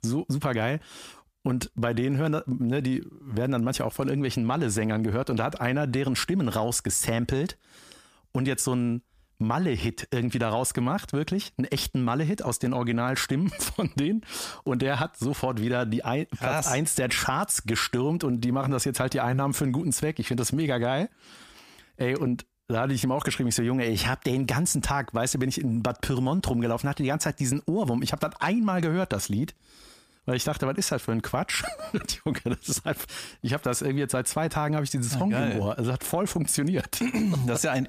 so super geil. Und bei denen hören ne, die werden dann manche auch von irgendwelchen Malle-Sängern gehört und da hat einer deren Stimmen rausgesampelt und jetzt so ein Malle Hit irgendwie da gemacht, wirklich? Einen echten Malle Hit aus den Originalstimmen von denen und der hat sofort wieder die Ei- Platz 1 der Charts gestürmt und die machen das jetzt halt die Einnahmen für einen guten Zweck. Ich finde das mega geil. Ey, und da hatte ich ihm auch geschrieben, ich so Junge, ich hab den ganzen Tag, weißt du, bin ich in Bad Pyrmont rumgelaufen, hatte die ganze Zeit diesen Ohrwurm. Ich habe das einmal gehört das Lied. Weil ich dachte, was ist halt für ein Quatsch? Junge, das ist halt, Ich habe das irgendwie jetzt seit zwei Tagen habe ich dieses Song ah, im Ohr. Es also, hat voll funktioniert. das ist ja ein